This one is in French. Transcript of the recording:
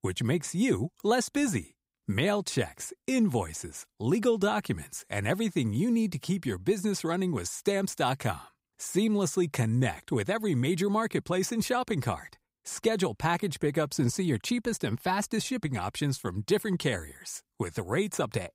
which makes you less busy. Mail checks, invoices, legal documents, and everything you need to keep your business running with Stamps.com seamlessly connect with every major marketplace and shopping cart. Schedule package pickups and see your cheapest and fastest shipping options from different carriers. With rates up to